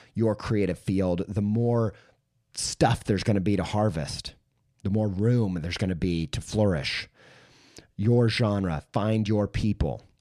your creative field, the more stuff there's going to be to harvest, the more room there's going to be to flourish. Your genre. Find your people.